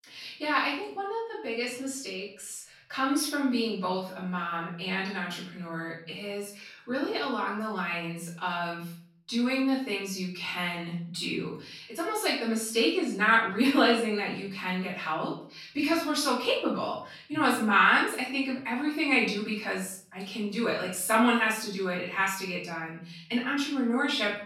yeah i think one of the biggest mistakes comes from being both a mom and an entrepreneur is really along the lines of doing the things you can do. It's almost like the mistake is not realizing that you can get help because we're so capable. You know as moms, I think of everything I do because I can do it. Like someone has to do it. It has to get done. And entrepreneurship